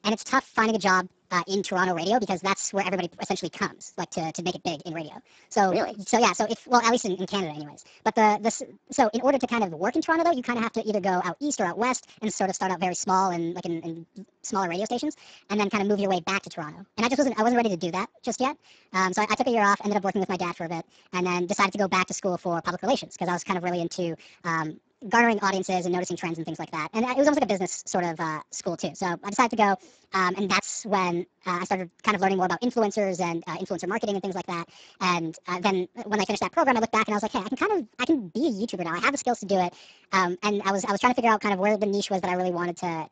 and it's tough finding a job uh, in Toronto radio because that's where everybody essentially comes, like to to make it big in radio. So really, so yeah, so if well, at least in, in Canada, anyways. But the this so in order to kind of work in toronto though you kind of have to either go out east or out west and sort of start out very small and like in, in smaller radio stations and then kind of move your way back to toronto and i just wasn't i wasn't ready to do that just yet um, so I, I took a year off ended up working with my dad for a bit and then decided to go back to school for public relations because i was kind of really into um, Garnering audiences and noticing trends and things like that, and it was almost like a business sort of uh, school too. So I decided to go, um, and that's when uh, I started kind of learning more about influencers and uh, influencer marketing and things like that. And uh, then when I finished that program, I looked back and I was like, "Hey, I can kind of, I can be a YouTuber now. I have the skills to do it." Um, and I was, I was trying to figure out kind of where the niche was that I really wanted to,